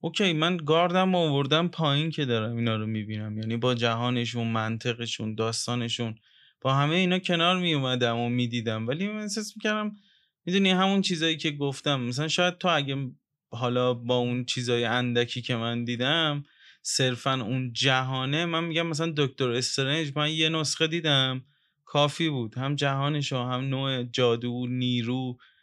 اوکی من گاردم و آوردم پایین که دارم اینا رو میبینم یعنی با جهانشون منطقشون داستانشون با همه اینا کنار میومدم و میدیدم ولی من احساس میکردم میدونی همون چیزایی که گفتم مثلا شاید تو اگه حالا با اون چیزای اندکی که من دیدم صرفا اون جهانه من میگم مثلا دکتر استرنج من یه نسخه دیدم کافی بود هم جهانش هم نوع جادو و نیرو